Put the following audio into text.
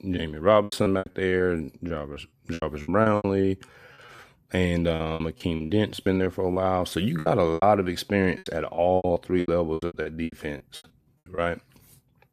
Jamie Robinson back there Jarvis Jarvis Brownlee and um, Akeem Dent's been there for a while so you got a lot of experience at all three levels of that defense right